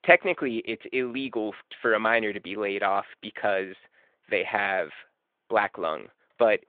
technically it's illegal for a miner to be laid off because they have black lung but